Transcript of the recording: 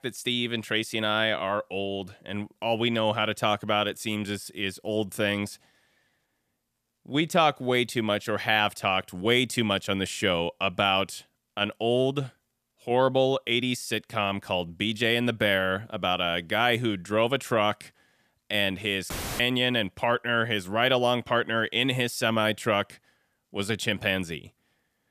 that Steve and Tracy and I are old and all we know how to talk about it seems is is old things. We talk way too much or have talked way too much on the show about an old Horrible 80s sitcom called BJ and the Bear about a guy who drove a truck and his companion and partner, his ride along partner in his semi truck, was a chimpanzee.